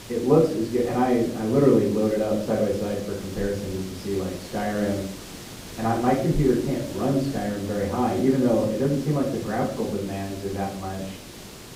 it looks as good. And I, I literally loaded up side by side for comparison just to see like Skyrim. And I, my computer can't run Skyrim very high, even though it doesn't seem like the graphical demands are that much.